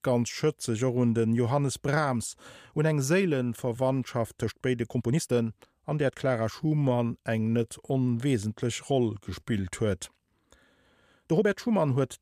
ganz schütze an den Johannes Brahms und eng Seelenverwandtschaft zwischen beiden Komponisten, an der Clara Schumann eine unwesentlich unwesentliche Rolle gespielt hat. Der Robert Schumann hat